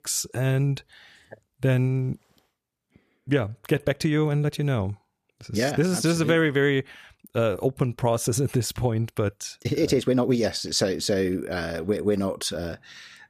and, then, yeah, get back to you and let you know this is, yeah, this, is, this is a very very uh, open process at this point, but uh, it is we're not we yes so, so uh, we're, we're not